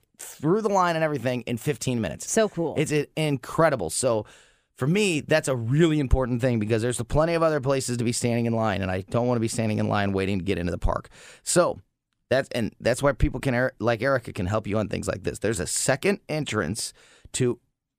through the line and everything in 15 minutes. So cool. It's incredible. So for me that's a really important thing because there's plenty of other places to be standing in line and I don't want to be standing in line waiting to get into the park. So that's, and that's why people can like Erica can help you on things like this there's a second entrance to